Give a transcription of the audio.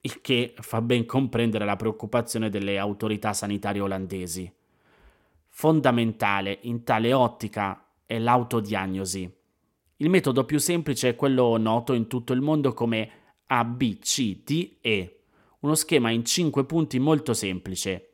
il che fa ben comprendere la preoccupazione delle autorità sanitarie olandesi. Fondamentale in tale ottica è l'autodiagnosi. Il metodo più semplice è quello noto in tutto il mondo come ABCDE, uno schema in cinque punti molto semplice.